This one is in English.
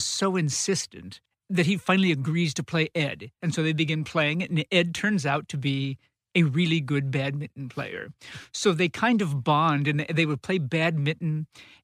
so insistent that he finally agrees to play Ed. And so they begin playing it, and Ed turns out to be. A really good badminton player. So they kind of bond and they would play badminton